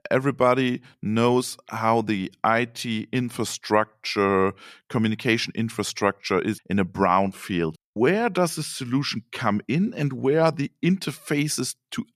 everybody knows how the IT infrastructure, communication infrastructure is in a brown field. Where does the solution come in, and where are the interfaces to